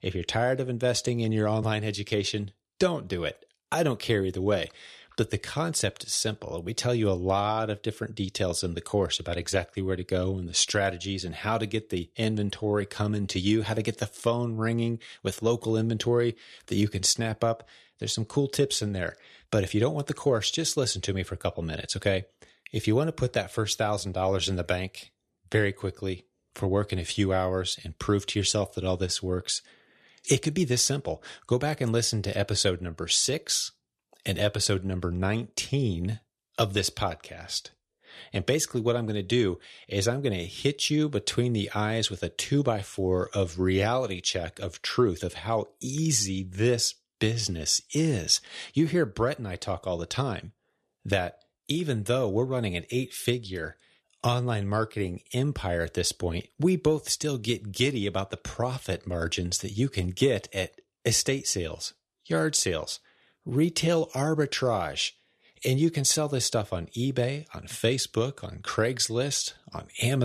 if you're tired of investing in your online education don't do it i don't care either way but the concept is simple and we tell you a lot of different details in the course about exactly where to go and the strategies and how to get the inventory coming to you how to get the phone ringing with local inventory that you can snap up there's some cool tips in there but if you don't want the course just listen to me for a couple minutes okay if you want to put that first thousand dollars in the bank very quickly for work in a few hours and prove to yourself that all this works it could be this simple go back and listen to episode number six And episode number 19 of this podcast. And basically what I'm going to do is I'm going to hit you between the eyes with a two by four of reality check of truth of how easy this business is. You hear Brett and I talk all the time that even though we're running an eight figure online marketing empire at this point, we both still get giddy about the profit margins that you can get at estate sales, yard sales, retail arbitrage and you can sell this stuff on ebay on facebook on craigslist on